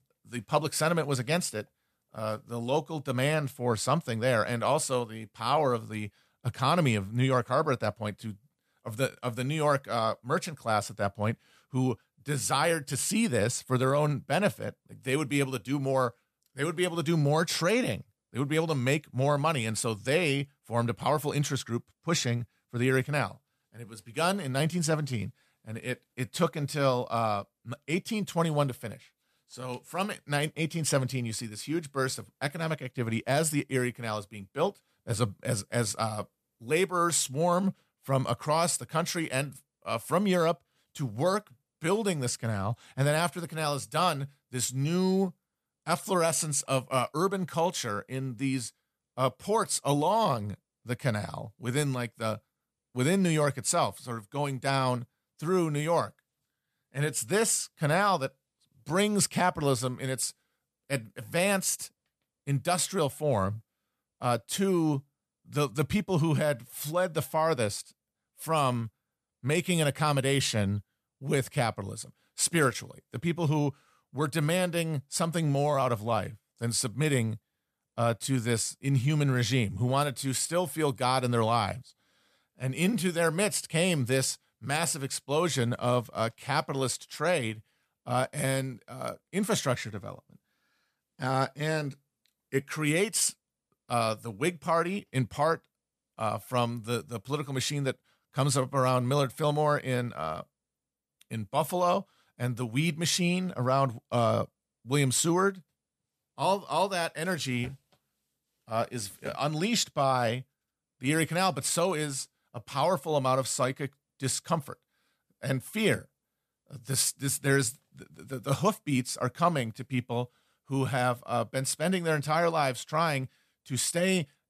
the public sentiment was against it, uh, the local demand for something there, and also the power of the economy of New York Harbor at that point, to of the of the New York uh, merchant class at that point, who desired to see this for their own benefit, they would be able to do more, they would be able to do more trading, they would be able to make more money, and so they formed a powerful interest group pushing. For the Erie Canal, and it was begun in 1917, and it it took until uh, 1821 to finish. So from 1817, you see this huge burst of economic activity as the Erie Canal is being built, as a as as uh, laborers swarm from across the country and uh, from Europe to work building this canal. And then after the canal is done, this new efflorescence of uh, urban culture in these uh, ports along the canal, within like the Within New York itself, sort of going down through New York. And it's this canal that brings capitalism in its advanced industrial form uh, to the, the people who had fled the farthest from making an accommodation with capitalism spiritually, the people who were demanding something more out of life than submitting uh, to this inhuman regime, who wanted to still feel God in their lives. And into their midst came this massive explosion of uh, capitalist trade uh, and uh, infrastructure development, uh, and it creates uh, the Whig Party in part uh, from the, the political machine that comes up around Millard Fillmore in uh, in Buffalo and the Weed Machine around uh, William Seward. All all that energy uh, is unleashed by the Erie Canal, but so is a powerful amount of psychic discomfort and fear. This, this there's The, the, the hoofbeats are coming to people who have uh, been spending their entire lives trying to stay